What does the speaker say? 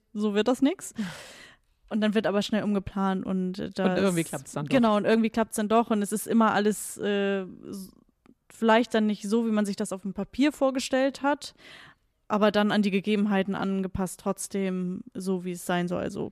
so wird das nichts. Und dann wird aber schnell umgeplant. Und, und irgendwie klappt es dann doch. Genau, und irgendwie klappt es dann doch. Und es ist immer alles äh, vielleicht dann nicht so, wie man sich das auf dem Papier vorgestellt hat, aber dann an die Gegebenheiten angepasst, trotzdem so, wie es sein soll, also